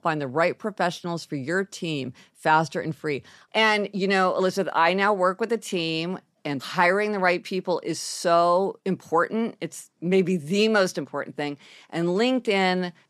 find the right professionals for your team faster and free. And, you know, Elizabeth, I now work with a team. And hiring the right people is so important. It's maybe the most important thing. And LinkedIn